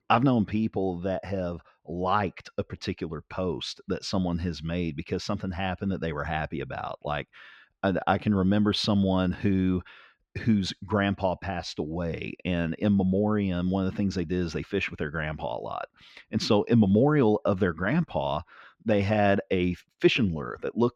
i've known people that have liked a particular post that someone has made because something happened that they were happy about like i, I can remember someone who Whose grandpa passed away, and in memoriam, one of the things they did is they fish with their grandpa a lot, and so in memorial of their grandpa, they had a fishing lure that